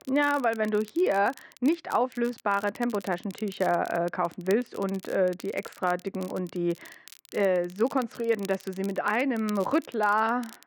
Ja, weil, wenn du hier nicht auflösbare Tempotaschentücher äh, kaufen willst und äh, die extra dicken und die äh, so konstruierten, dass du sie mit einem Rüttler